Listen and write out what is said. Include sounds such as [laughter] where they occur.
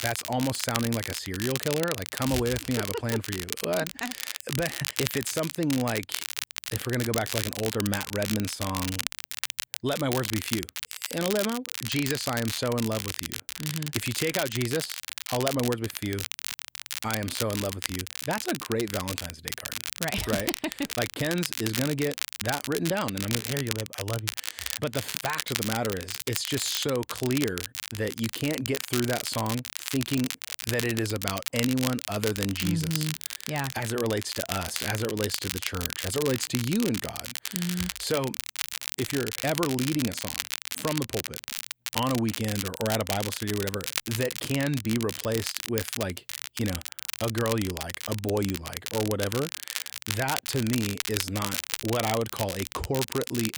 that's almost sounding like a serial killer. Like, Come Away With Me. [laughs] I have a plan for you. But, But if it's something like, if we're going to go back to like an older Matt Redmond song, Let my words be few. And a let w- Jesus, I am so in love with you. Mm-hmm. If you take out Jesus, I'll let my words be few. I am so in love with you. That's a great Valentine's Day card. Right. Right? [laughs] like Ken's is going to get that written down and I'm going to hear you, babe, I love you. But the fact of the matter is, it's just so clear that you can't get through that song thinking that it is about anyone other than Jesus. Mm-hmm. Yeah. As it relates to us, as it relates to the church, as it relates to you and God. Mm-hmm. So, if you're ever leading a song from the pulpit on a weekend or, or at a Bible study or whatever, that can be replaced with, like, you know, a girl you like, a boy you like, or whatever, that to me is not what I would call a corporately